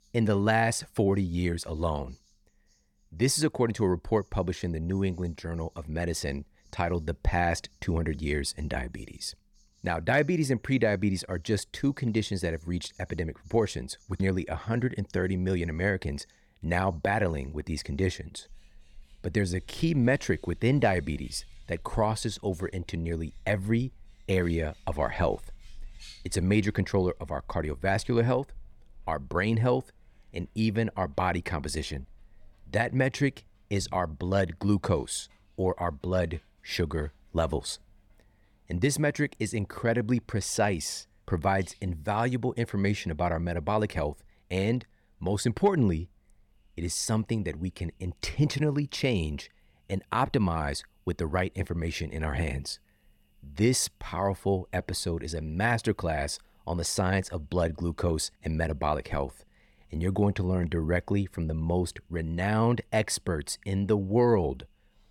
in the last 40 years alone. This is according to a report published in the New England Journal of Medicine titled The Past 200 Years in Diabetes. Now, diabetes and prediabetes are just two conditions that have reached epidemic proportions, with nearly 130 million Americans now battling with these conditions. But there's a key metric within diabetes that crosses over into nearly every area of our health. It's a major controller of our cardiovascular health, our brain health, and even our body composition. That metric is our blood glucose or our blood sugar levels. And this metric is incredibly precise, provides invaluable information about our metabolic health, and most importantly, it is something that we can intentionally change and optimize with the right information in our hands. This powerful episode is a masterclass on the science of blood glucose and metabolic health. And you're going to learn directly from the most renowned experts in the world